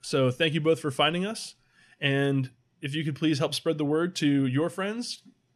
So, thank you both for finding us. And if you could please help spread the word to your friends,